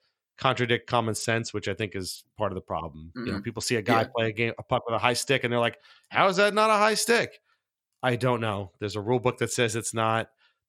contradict common sense, which I think is part of the problem. Mm-hmm. You know, people see a guy yeah. play a game, a puck with a high stick, and they're like, "How is that not a high stick?" I don't know. There's a rule book that says it's not.